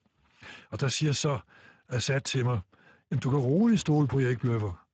Og der siger så Assad til mig, jamen du kan roligt stole på, at jeg ikke bløffer.